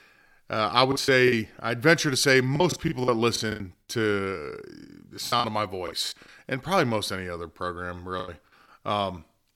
I would say I'd venture to say most people that listen to the sound of my voice and probably most any other program really um,